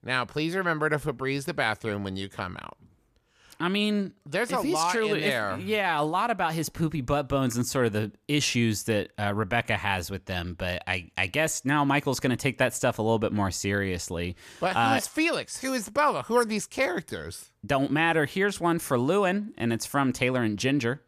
Now, please remember to Febreze the bathroom when you come out. I mean, there's a he's lot true, in if, there. Yeah, a lot about his poopy butt bones and sort of the issues that uh, Rebecca has with them. But I, I guess now Michael's going to take that stuff a little bit more seriously. But uh, who's Felix? Who is Bella? Who are these characters? Don't matter. Here's one for Lewin, and it's from Taylor and Ginger,